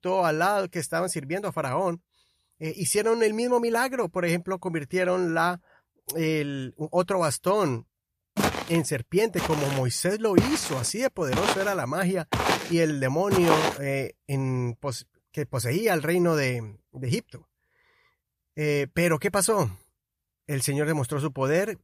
al lado que estaban sirviendo a Faraón, eh, hicieron el mismo milagro. Por ejemplo, convirtieron la, el otro bastón en serpiente, como Moisés lo hizo. Así de poderoso era la magia y el demonio eh, en... Pues, que poseía el reino de, de Egipto, eh, pero qué pasó? El Señor demostró su poder